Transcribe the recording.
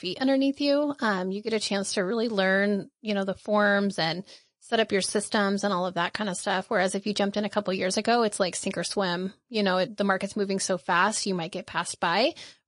underneath you. Um You get a chance to really learn, you know, the forms and set up your systems and all of that kind of stuff whereas if you jumped in a couple of years ago it's like sink or swim you know it, the market's moving so fast you might get passed by